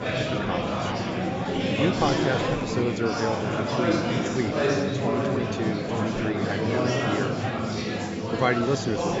Ithaca College. New podcast episodes are available for free each week during the 2022 23 academic year, providing listeners with